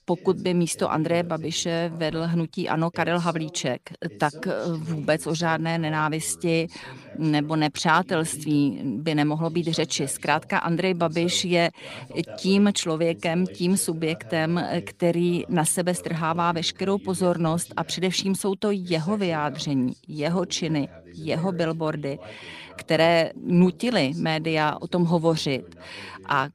pokud by místo Andreje Babiše vedl hnutí Ano Karel Havlíček, tak vůbec o žádné nenávisti nebo nepřátelství by nemohlo být řeči. Zkrátka, Andrej Babiš je tím člověkem, tím subjektem, který na sebe strhává veškerou pozornost a především jsou to jeho vyjádření, jeho činy jeho billboardy, které nutily média o tom hovořit a